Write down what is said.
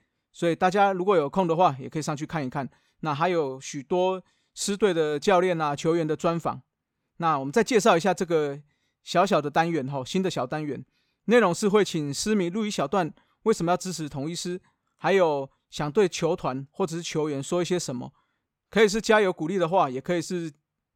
，所以大家如果有空的话，也可以上去看一看。那还有许多师队的教练啊、球员的专访。那我们再介绍一下这个。小小的单元哈、哦，新的小单元内容是会请球迷录一小段，为什么要支持同一师，还有想对球团或者是球员说一些什么，可以是加油鼓励的话，也可以是